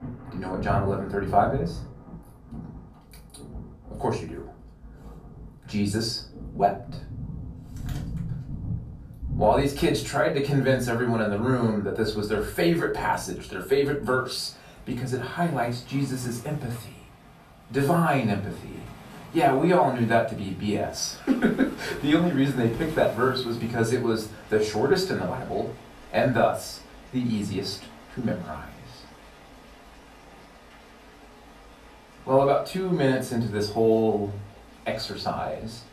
Do you know what John 11:35 is? Of course, you do. Jesus wept. While these kids tried to convince everyone in the room that this was their favorite passage, their favorite verse, because it highlights Jesus's empathy, divine empathy. Yeah, we all knew that to be BS. the only reason they picked that verse was because it was the shortest in the Bible and thus the easiest to memorize. Well, about two minutes into this whole exercise,